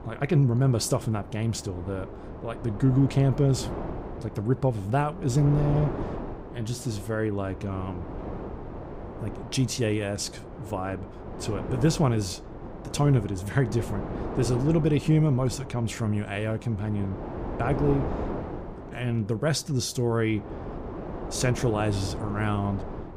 like I can remember stuff in that game still. The like the Google campus, like the ripoff of that was in there, and just this very like, um like GTA esque vibe to it. But this one is the tone of it is very different. There's a little bit of humor, most of it comes from your AI companion Bagley. And the rest of the story centralizes around